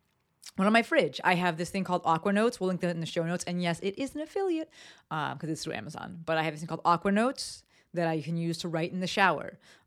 one on my fridge. I have this thing called Aqua Notes. We'll link that in the show notes. And yes, it is an affiliate because uh, it's through Amazon. But I have this thing called Aqua Notes. That I can use to write in the shower.